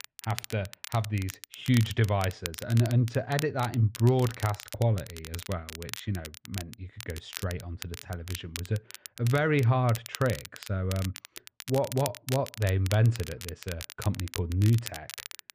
Have to have these huge devices and, and to edit that in broadcast quality as well, which you know meant you could go straight onto the television, was a, a very hard trick. So, um, what what what they invented at this uh, company called New Tech